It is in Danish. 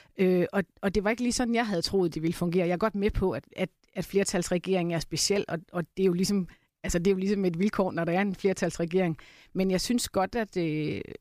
Øh, og, og det var ikke lige sådan, jeg havde troet, det ville fungere. Jeg er godt med på, at, at, at flertalsregeringen er speciel, og, og det er jo ligesom Altså, det er jo ligesom et vilkår, når der er en flertalsregering. Men jeg synes godt, at... det...